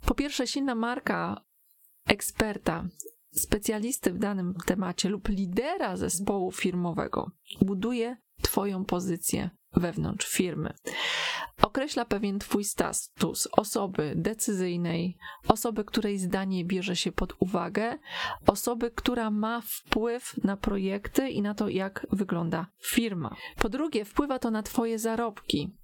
Po pierwsze, silna marka, eksperta Specjalisty w danym temacie lub lidera zespołu firmowego buduje twoją pozycję wewnątrz firmy. Określa pewien twój status, osoby decyzyjnej, osoby, której zdanie bierze się pod uwagę, osoby, która ma wpływ na projekty i na to, jak wygląda firma. Po drugie, wpływa to na twoje zarobki,